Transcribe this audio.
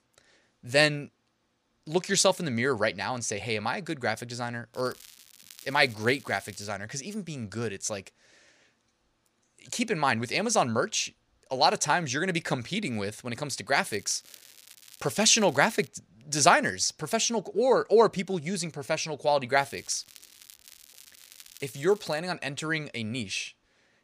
then look yourself in the mirror right now and say, hey, am I a good graphic designer? Or am I a great graphic designer? Because even being good, it's like, keep in mind with amazon merch a lot of times you're going to be competing with when it comes to graphics professional graphic designers professional or or people using professional quality graphics if you're planning on entering a niche